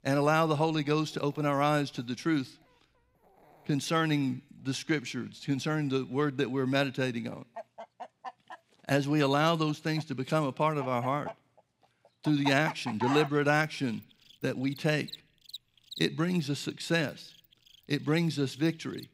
and allow the Holy Ghost to open our eyes to the truth concerning. The scriptures concerning the word that we're meditating on. As we allow those things to become a part of our heart through the action, deliberate action that we take, it brings us success. It brings us victory.